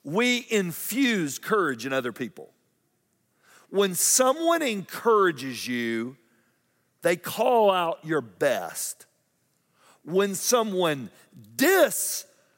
we infuse courage in other people. When someone encourages you, they call out your best. When someone